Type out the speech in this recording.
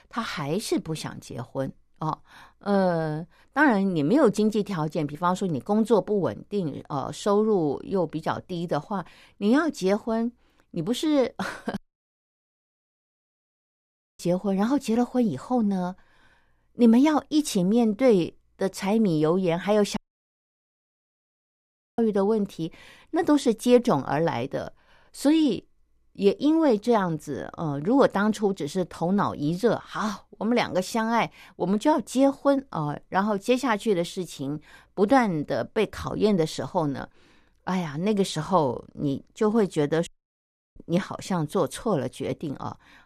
他还是不想结婚哦。呃，当然，你没有经济条件，比方说你工作不稳定，呃，收入又比较低的话，你要结婚，你不是 结婚，然后结了婚以后呢，你们要一起面对的柴米油盐，还有小教育的问题，那都是接踵而来的，所以。也因为这样子，呃，如果当初只是头脑一热，好，我们两个相爱，我们就要结婚啊、呃，然后接下去的事情不断的被考验的时候呢，哎呀，那个时候你就会觉得，你好像做错了决定啊